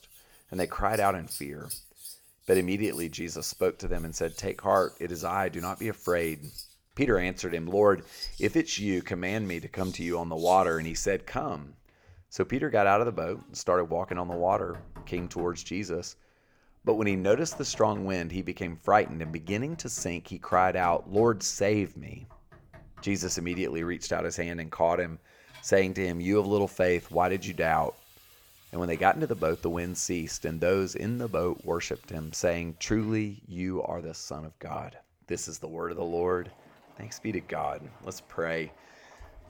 and they cried out in fear but immediately jesus spoke to them and said take heart it is i do not be afraid peter answered him lord if it's you command me to come to you on the water and he said come so peter got out of the boat and started walking on the water came towards jesus but when he noticed the strong wind he became frightened and beginning to sink he cried out lord save me jesus immediately reached out his hand and caught him saying to him you have little faith why did you doubt and when they got into the boat the wind ceased and those in the boat worshiped him saying truly you are the son of god this is the word of the lord thanks be to god let's pray